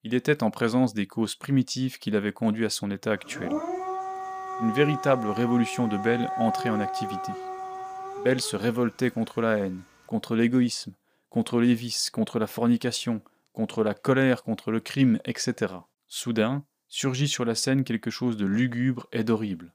il était en présence des causes primitives qui l'avaient conduit à son état actuel une véritable révolution de belle entrait en activité belle se révoltait contre la haine contre l'égoïsme contre les vices contre la fornication contre la colère contre le crime etc soudain surgit sur la scène quelque chose de lugubre et d'horrible